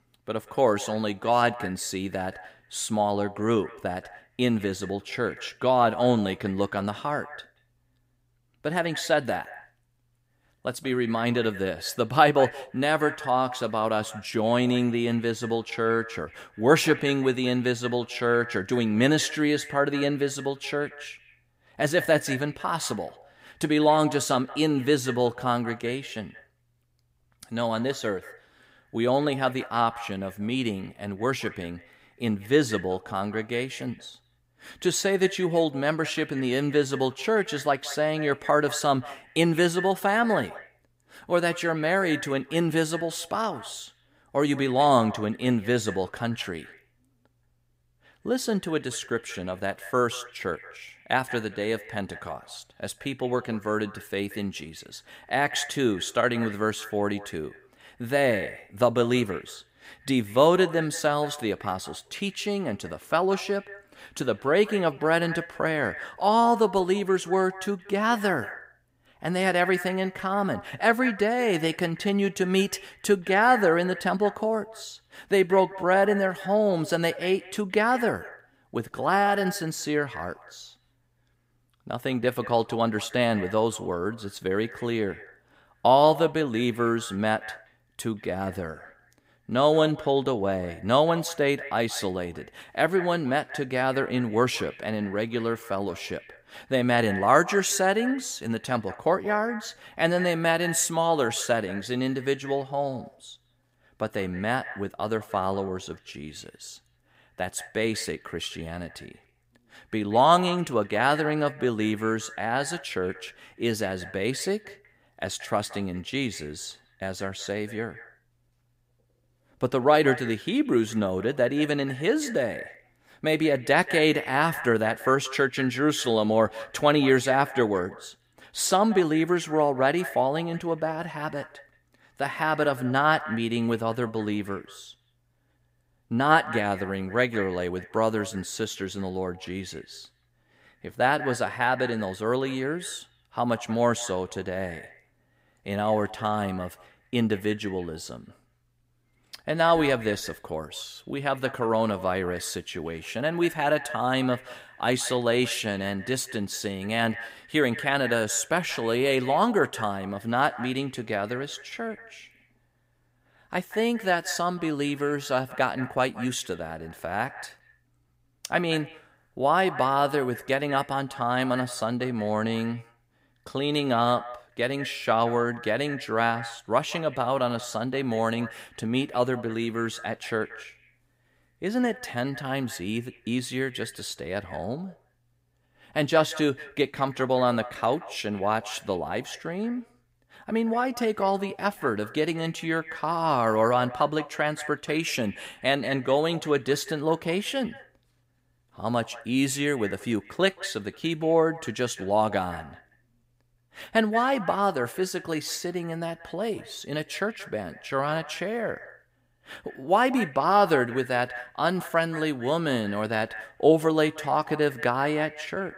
But of course, only God can see that smaller group, that invisible church. God only can look on the heart. But having said that, Let's be reminded of this. The Bible never talks about us joining the invisible church or worshiping with the invisible church or doing ministry as part of the invisible church, as if that's even possible to belong to some invisible congregation. No, on this earth, we only have the option of meeting and worshiping invisible congregations. To say that you hold membership in the invisible church is like saying you're part of some invisible family. Or that you're married to an invisible spouse, or you belong to an invisible country. Listen to a description of that first church after the day of Pentecost, as people were converted to faith in Jesus. Acts 2, starting with verse 42. They, the believers, devoted themselves to the apostles' teaching and to the fellowship, to the breaking of bread and to prayer. All the believers were together. And they had everything in common. Every day they continued to meet together in the temple courts. They broke bread in their homes and they ate together with glad and sincere hearts. Nothing difficult to understand with those words, it's very clear. All the believers met together. No one pulled away, no one stayed isolated. Everyone met together in worship and in regular fellowship. They met in larger settings in the temple courtyards, and then they met in smaller settings in individual homes. But they met with other followers of Jesus. That's basic Christianity. Belonging to a gathering of believers as a church is as basic as trusting in Jesus as our Savior. But the writer to the Hebrews noted that even in his day, Maybe a decade after that first church in Jerusalem, or 20 years afterwards, some believers were already falling into a bad habit the habit of not meeting with other believers, not gathering regularly with brothers and sisters in the Lord Jesus. If that was a habit in those early years, how much more so today, in our time of individualism? And now we have this, of course. We have the coronavirus situation, and we've had a time of isolation and distancing, and here in Canada especially, a longer time of not meeting together as church. I think that some believers have gotten quite used to that, in fact. I mean, why bother with getting up on time on a Sunday morning, cleaning up? getting showered getting dressed rushing about on a sunday morning to meet other believers at church isn't it 10 times e- easier just to stay at home and just to get comfortable on the couch and watch the live stream i mean why take all the effort of getting into your car or on public transportation and and going to a distant location how much easier with a few clicks of the keyboard to just log on and why bother physically sitting in that place, in a church bench or on a chair? Why be bothered with that unfriendly woman or that overly talkative guy at